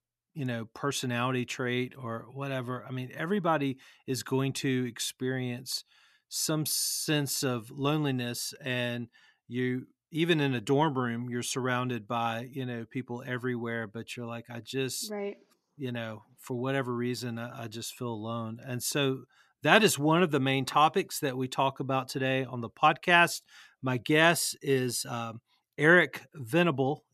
you know personality trait or whatever i mean everybody is going to experience some sense of loneliness and you even in a dorm room you're surrounded by you know people everywhere but you're like i just right. you know for whatever reason I, I just feel alone and so that is one of the main topics that we talk about today on the podcast my guest is um, eric venable